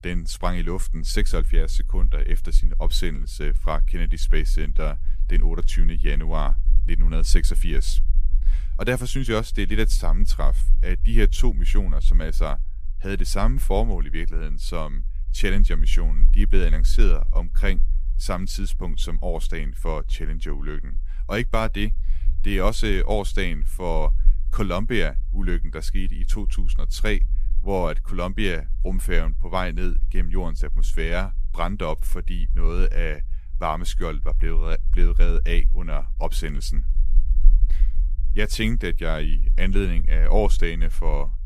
Den sprang i luften 76 sekunder efter sin opsendelse fra Kennedy Space Center den 28. januar 1986. Og derfor synes jeg også, det er lidt et sammentræf, af de her to missioner, som altså havde det samme formål i virkeligheden som Challenger-missionen. De er blevet annonceret omkring samme tidspunkt som årsdagen for Challenger-ulykken. Og ikke bare det, det er også årsdagen for Columbia-ulykken, der skete i 2003, hvor at columbia rumfærgen på vej ned gennem jordens atmosfære brændte op, fordi noget af varmeskjoldet var blevet reddet af under opsendelsen. Jeg tænkte, at jeg i anledning af årsdagene for